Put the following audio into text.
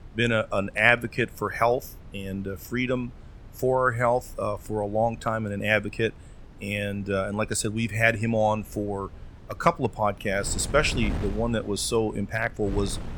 been a, an advocate for health and uh, freedom for our health uh, for a long time and an advocate. And, uh, and like I said, we've had him on for a couple of podcasts, especially the one that was so impactful, was